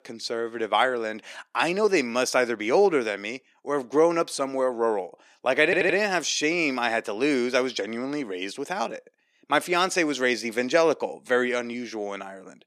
conservative Ireland, I know they must either be older than me or have grown up somewhere rural. Like I didn't have shame I had to lose, I was genuinely raised without it. My fiance was raised evangelical, very unusual in Ireland.